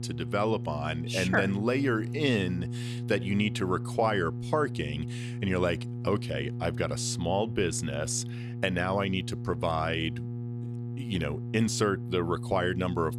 to develop on, and sure. then layer in that you need to require parking. And you're like, okay, I've got a small business, and now I need to provide, you know, insert the required number of